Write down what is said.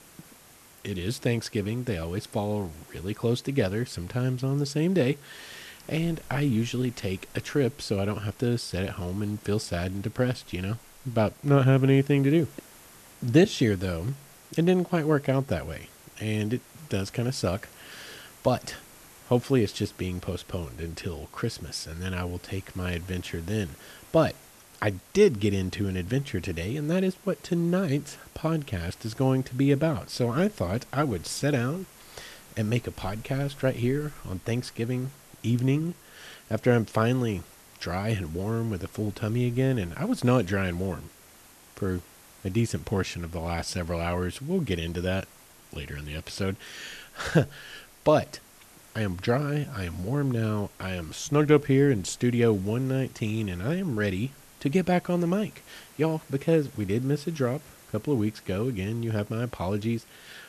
It is Thanksgiving. They always fall really close together, sometimes on the same day. And I usually take a trip so I don't have to sit at home and feel sad and depressed, you know, about not having anything to do. This year, though, it didn't quite work out that way. And it does kind of suck. But hopefully, it's just being postponed until Christmas, and then I will take my adventure then. But I did get into an adventure today, and that is what tonight's podcast is going to be about. So I thought I would sit down and make a podcast right here on Thanksgiving evening after I'm finally dry and warm with a full tummy again. And I was not dry and warm for a decent portion of the last several hours. We'll get into that later in the episode. But I am dry. I am warm now. I am snugged up here in studio 119, and I am ready to get back on the mic. Y'all, because we did miss a drop a couple of weeks ago. Again, you have my apologies.